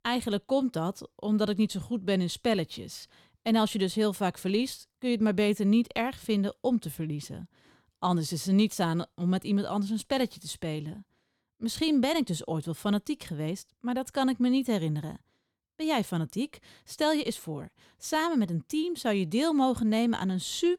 Eigenlijk komt dat omdat ik niet zo goed ben in spelletjes. En als je dus heel vaak verliest, kun je het maar beter niet erg vinden om te verliezen. Anders is er niets aan om met iemand anders een spelletje te spelen. Misschien ben ik dus ooit wel fanatiek geweest, maar dat kan ik me niet herinneren. Ben jij fanatiek? Stel je eens voor, samen met een team zou je deel mogen nemen aan een